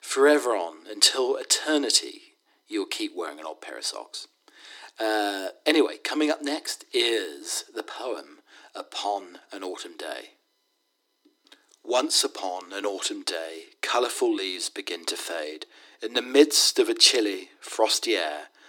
forever on until eternity, you'll keep wearing an old pair of socks. Uh anyway, coming up next is the poem Upon an Autumn Day. Once upon an autumn day, colourful leaves begin to fade, in the midst of a chilly, frosty air,